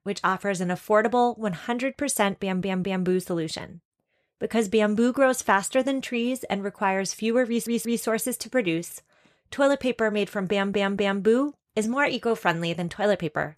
which offers an affordable 100% bamboo solution. Because bamboo grows faster than trees and requires fewer resources to produce, Toilet paper made from bamboo is more eco friendly than toilet paper